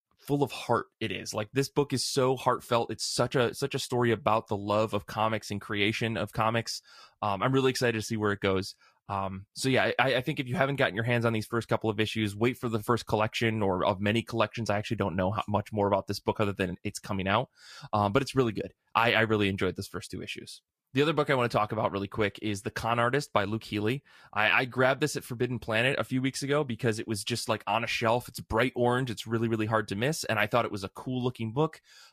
full of heart it is. Like this book is so heartfelt. it's such a such a story about the love of comics and creation of comics. Um, I'm really excited to see where it goes. Um, so yeah, I, I think if you haven't gotten your hands on these first couple of issues, wait for the first collection or of many collections. I actually don't know how much more about this book other than it's coming out. Um, but it's really good. I, I really enjoyed this first two issues. The other book I want to talk about really quick is The Con Artist by Luke Healy. I, I grabbed this at Forbidden Planet a few weeks ago because it was just like on a shelf. It's bright orange, it's really, really hard to miss. And I thought it was a cool looking book.